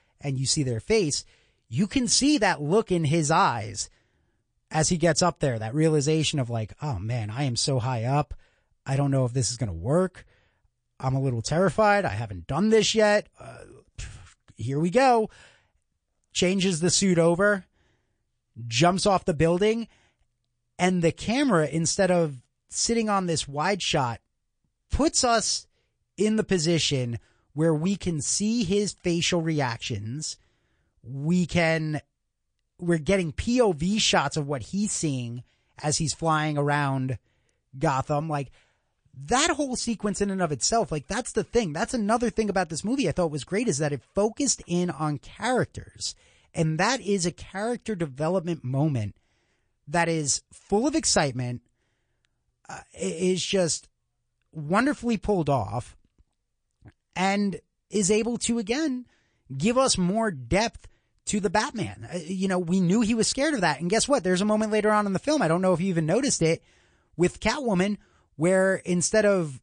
and you see their face, you can see that look in his eyes as he gets up there, that realization of, like, oh man, I am so high up. I don't know if this is going to work. I'm a little terrified. I haven't done this yet. Uh, here we go. Changes the suit over, jumps off the building, and the camera, instead of sitting on this wide shot, Puts us in the position where we can see his facial reactions. We can, we're getting POV shots of what he's seeing as he's flying around Gotham. Like that whole sequence, in and of itself, like that's the thing. That's another thing about this movie I thought was great is that it focused in on characters. And that is a character development moment that is full of excitement, Uh, it's just wonderfully pulled off and is able to again give us more depth to the batman you know we knew he was scared of that and guess what there's a moment later on in the film i don't know if you even noticed it with catwoman where instead of